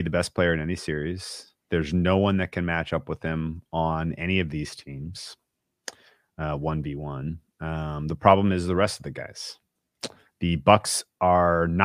the best player in any series there's no one that can match up with him on any of these teams uh 1v1 um the problem is the rest of the guys the bucks are